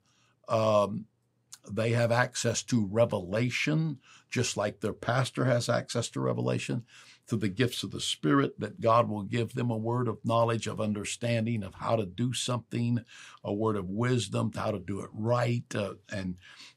um, they have access to revelation, just like their pastor has access to revelation. To the gifts of the spirit, that God will give them a word of knowledge, of understanding, of how to do something, a word of wisdom, how to do it right, uh, and